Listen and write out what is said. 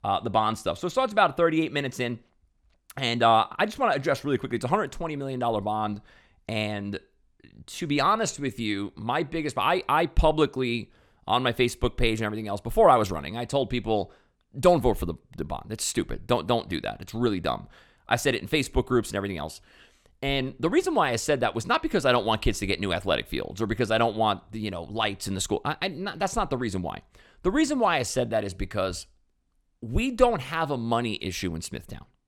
uh the bond stuff so, so it's about 38 minutes in and uh i just want to address really quickly it's a 120 million dollar bond and to be honest with you my biggest i i publicly on my facebook page and everything else before i was running i told people don't vote for the, the bond that's stupid don't don't do that it's really dumb i said it in facebook groups and everything else and the reason why I said that was not because I don't want kids to get new athletic fields, or because I don't want you know lights in the school. I, I, not, that's not the reason why. The reason why I said that is because we don't have a money issue in Smithtown.